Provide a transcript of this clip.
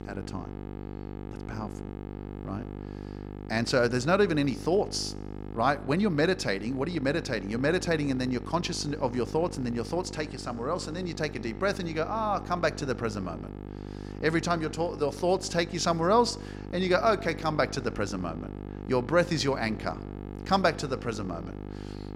at a time. That's powerful, right? And so there's not even any thoughts, right? When you're meditating, what are you meditating? You're meditating and then you're conscious of your thoughts and then your thoughts take you somewhere else and then you take a deep breath and you go, ah, oh, come back to the present moment. Every time your, t- your thoughts take you somewhere else and you go, okay, come back to the present moment. Your breath is your anchor, come back to the present moment